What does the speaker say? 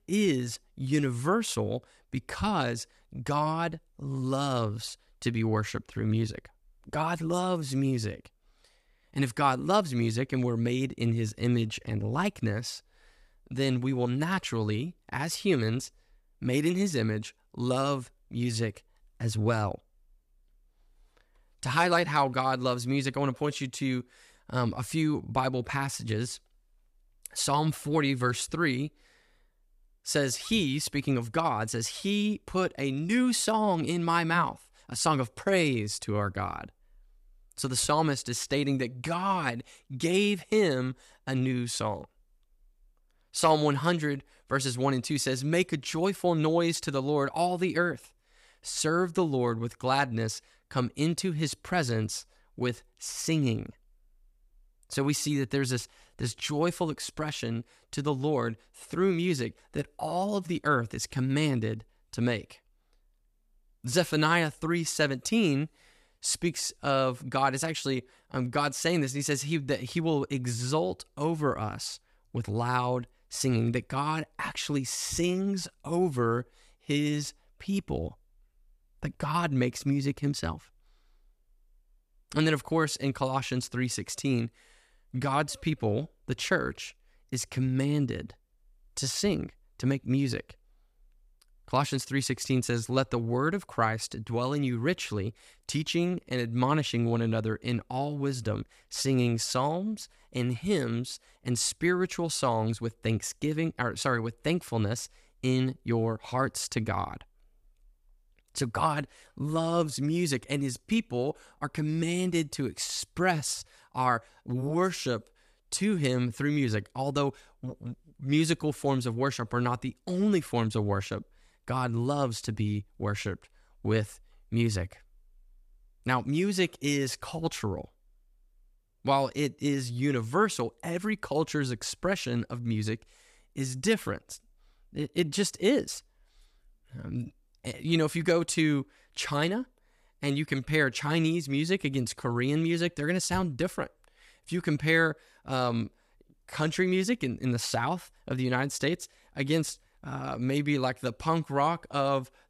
is universal because God loves to be worshiped through music. God loves music. And if God loves music and we're made in his image and likeness, then we will naturally, as humans, made in his image, love music. As well. To highlight how God loves music, I want to point you to um, a few Bible passages. Psalm 40, verse 3 says, He, speaking of God, says, He put a new song in my mouth, a song of praise to our God. So the psalmist is stating that God gave him a new song. Psalm 100, verses 1 and 2 says, Make a joyful noise to the Lord, all the earth. Serve the Lord with gladness. Come into His presence with singing. So we see that there's this this joyful expression to the Lord through music that all of the earth is commanded to make. Zephaniah three seventeen speaks of God. It's actually um, God saying this. He says he, that He will exult over us with loud singing. That God actually sings over His people that God makes music himself. And then of course in Colossians 3:16 God's people, the church is commanded to sing, to make music. Colossians 3:16 says, "Let the word of Christ dwell in you richly, teaching and admonishing one another in all wisdom, singing psalms and hymns and spiritual songs with thanksgiving or sorry with thankfulness in your hearts to God." So, God loves music, and his people are commanded to express our worship to him through music. Although musical forms of worship are not the only forms of worship, God loves to be worshiped with music. Now, music is cultural. While it is universal, every culture's expression of music is different. It it just is. you know, if you go to China and you compare Chinese music against Korean music, they're going to sound different. If you compare um, country music in, in the South of the United States against uh, maybe like the punk rock of